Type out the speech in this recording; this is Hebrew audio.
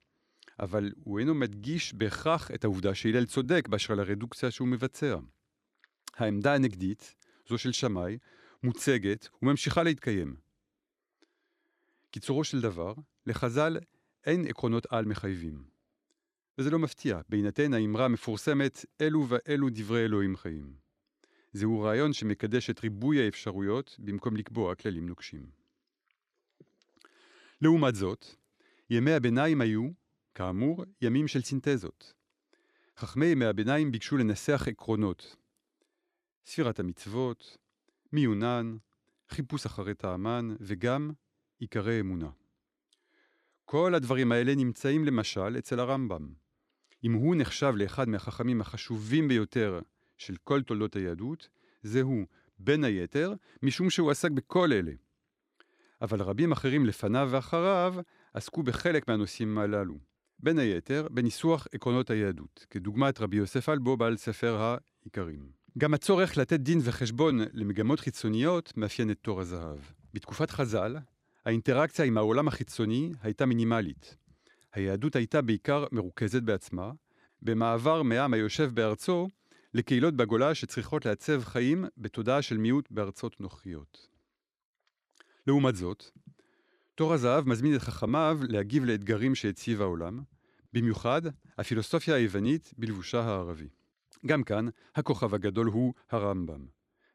אבל הוא אינו מדגיש בהכרח את העובדה שהלל צודק באשר לרדוקציה שהוא מבצע. העמדה הנגדית, זו של שמאי, מוצגת וממשיכה להתקיים. קיצורו של דבר, לחז"ל אין עקרונות על מחייבים. וזה לא מפתיע, בהינתן האמרה המפורסמת, אלו ואלו דברי אלוהים חיים. זהו רעיון שמקדש את ריבוי האפשרויות במקום לקבוע כללים נוקשים. לעומת זאת, ימי הביניים היו, כאמור, ימים של סינתזות. חכמי ימי הביניים ביקשו לנסח עקרונות. ספירת המצוות, מיונן, חיפוש אחרי טעמן, וגם עיקרי אמונה. כל הדברים האלה נמצאים למשל אצל הרמב״ם. אם הוא נחשב לאחד מהחכמים החשובים ביותר של כל תולדות היהדות, זהו, בין היתר, משום שהוא עסק בכל אלה. אבל רבים אחרים לפניו ואחריו עסקו בחלק מהנושאים הללו, בין היתר בניסוח עקרונות היהדות, כדוגמת רבי יוסף אלבו בעל ספר העיקרים. גם הצורך לתת דין וחשבון למגמות חיצוניות מאפיין את תור הזהב. בתקופת חז"ל, האינטראקציה עם העולם החיצוני הייתה מינימלית. היהדות הייתה בעיקר מרוכזת בעצמה, במעבר מעם היושב בארצו לקהילות בגולה שצריכות לעצב חיים בתודעה של מיעוט בארצות נוכריות. לעומת זאת, תור הזהב מזמין את חכמיו להגיב לאתגרים שהציב העולם, במיוחד הפילוסופיה היוונית בלבושה הערבי. גם כאן, הכוכב הגדול הוא הרמב״ם.